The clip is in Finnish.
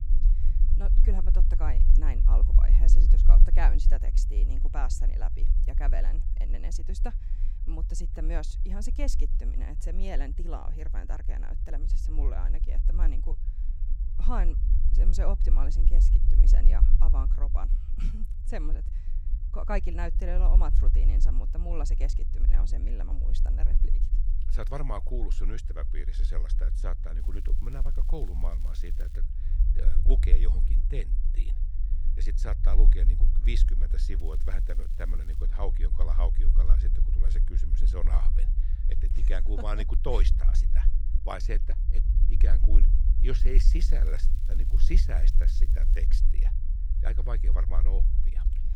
No kyllähän mä totta kai näin alkuvaiheessa esityskautta käyn sitä tekstiä niin päässäni läpi ja kävelen ennen esitystä. Mutta sitten myös ihan se keskittyminen, että se mielen tila on hirveän tärkeä näyttelemisessä mulle ainakin, että mä niin haen semmoisen optimaalisen keskittymisen ja avaan kropan. Mm-hmm. Semmoiset. Kaikilla näyttelijöillä on omat rutiininsa, mutta mulla se keskittyminen on se, millä mä muistan ne repliikit. Sä oot varmaan kuullut sun ystäväpiirissä sellaista, että saattaa, niin kun, nyt mennään vaikka koulumaailmaan siitä, että äh, lukee johonkin tenttiin. Ja sitten saattaa lukea niin 50 sivua, että vähän tämmöinen niin että hauki on kala, hauki on kala, ja sitten kun tulee se kysymys, niin se on ahven. Et, et ikään kuin vaan niin kun, toistaa sitä. Vai se, että et ikään kuin... Jos ei sisällä sitä, niin kuin sisäistä sitä tekstiä, niin aika vaikea varmaan oppia.